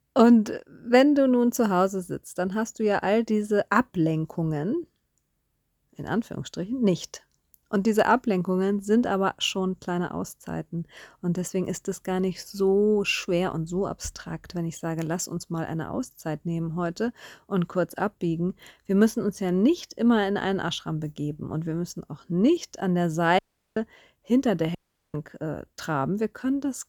Und wenn du nun zu Hause sitzt, dann hast du ja all diese Ablenkungen, in Anführungsstrichen, nicht. Und diese Ablenkungen sind aber schon kleine Auszeiten. Und deswegen ist es gar nicht so schwer und so abstrakt, wenn ich sage, lass uns mal eine Auszeit nehmen heute und kurz abbiegen. Wir müssen uns ja nicht immer in einen Aschram begeben und wir müssen auch nicht an der Seite hinter der Hecke lang äh, traben. Wir können das